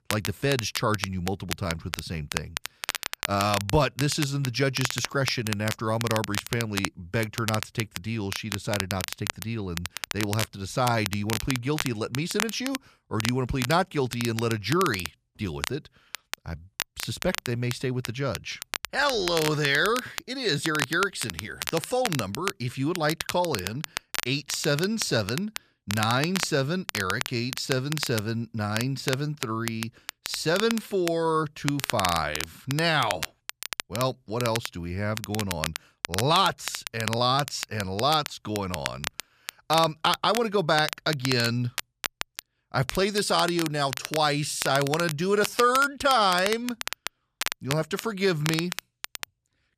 like the feds charging you multiple times with the same thing. Uh, but this is in the judge's discretion. And after Ahmed Arbrey's family begged her not to take the deal, she decided not to take the deal. And they will have to decide: Do you want to plead guilty and let me sentence you, or do you want to plead not guilty and let a jury deal with it? I suspect they may stay with the judge. Hello there, it is Eric Erickson here. The phone number, if you would like to call in, eight seven seven. 9 7 Eric 877 973 7425. Now, well, what else do we have going on? Lots and lots and lots going on. Um, I, I want to go back again. I've played this audio now twice. I want to do it a third time. You'll have to forgive me